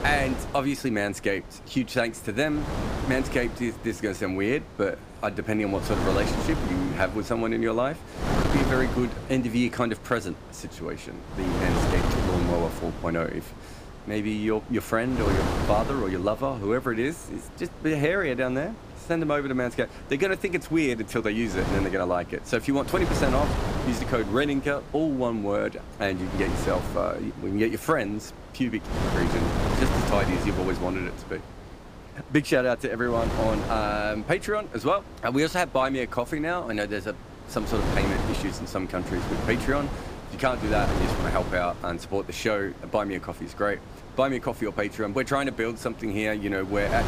And obviously, Manscaped. Huge thanks to them manscaped is, this is going to sound weird but depending on what sort of relationship you have with someone in your life it could be a very good end of year kind of present situation the manscaped lawnmower 4.0 if maybe your, your friend or your father or your lover whoever it is is just a bit hairier down there send them over to manscaped they're going to think it's weird until they use it and then they're going to like it so if you want 20% off use the code reninka all one word and you can get yourself we uh, you can get your friends pubic region just as tidy as you've always wanted it to be Big shout out to everyone on um, Patreon as well. And We also have Buy Me a Coffee now. I know there's a, some sort of payment issues in some countries with Patreon. If you can't do that and you just want to help out and support the show, Buy Me a Coffee is great. Buy Me a Coffee or Patreon. We're trying to build something here. You know, we're at